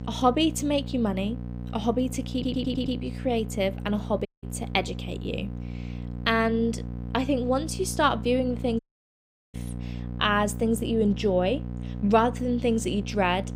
a hobby to make you money. A hobby to keep you creative and a hobby to educate you. And I think once you start viewing the things life as things that you enjoy rather than things that you dread,